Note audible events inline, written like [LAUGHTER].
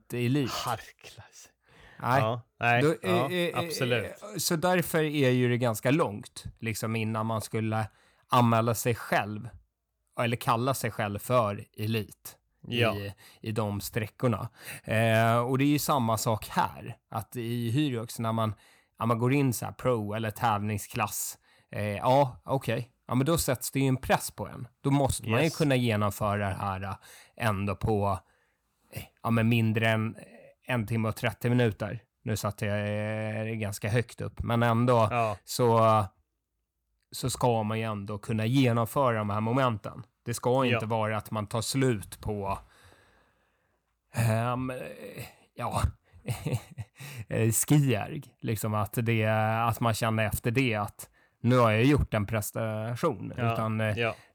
elit. Harklar sig... Nej. Ja. Nej. Då, eh, ja, eh, absolut. Eh, så därför är ju det ganska långt, liksom innan man skulle anmäla sig själv, eller kalla sig själv för elit ja. i, i de sträckorna. Eh, och det är ju samma sak här, att i Hyrox, när, när man går in så här pro eller tävlingsklass, eh, ja, okej, okay, ja, då sätts det ju en press på en. Då måste man yes. ju kunna genomföra det här ändå på eh, ja, men mindre än en timme och 30 minuter. Nu satte jag det eh, ganska högt upp, men ändå ja. så så ska man ju ändå kunna genomföra de här momenten. Det ska inte ja. vara att man tar slut på, um, ja, [GÅR] Liksom att, det, att man känner efter det att nu har jag gjort en prestation. Ja. Utan ja.